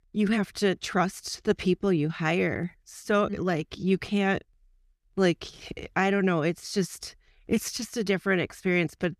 you have to trust the people you hire so like you can't like i don't know it's just it's just a different experience but